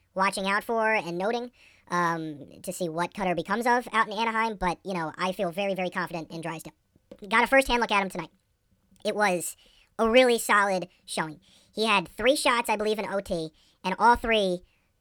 watching out for and noting um to see what Cutter becomes of out in Anaheim but you know I feel very very confident in Drysdale got a first hand look at him tonight it was a really solid showing he had 3 shots I believe in OT and all 3